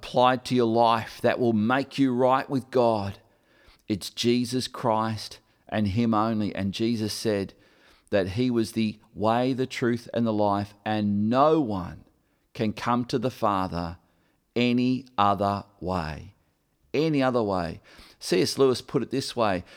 to your life that will make you right with God. It's Jesus Christ and Him only. And Jesus said that He was the way, the truth, and the life, and no one can come to the Father any other way. Any other way. C.S. Lewis put it this way